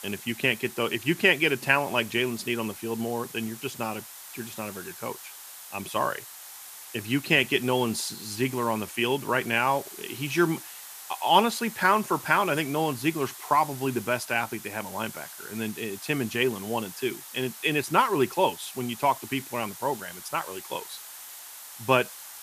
and if you can't get though if you can't get a talent like jalen snead on the field more then you're just not a you're just not a very good coach i'm sorry if you can't get nolan ziegler on the field right now he's your Honestly, pound for pound, I think Nolan Ziegler's probably the best athlete they have a linebacker. And then it's him and Jalen one and two. And, it, and it's not really close when you talk to people around the program. It's not really close. But